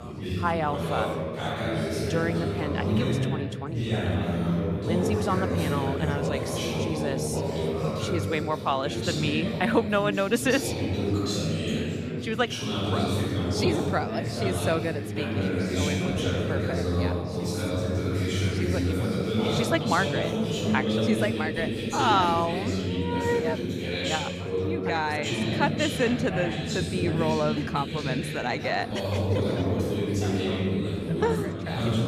High Alpha during the pandemic. I think it was 2020 even. Lindsay was on the panel, and I was like, "Sweet Jesus, she is way more polished than me." I hope no one notices. She was like pro. She's a pro. Like she is so good at speaking. She always looks like perfect. Yeah, she's she's what you want to be. She's like Margaret, actually. She's like Margaret. oh yep. man. Yep. Yeah. You 100%. guys, cut this into the the B roll of compliments that I get. The Margaret track. It's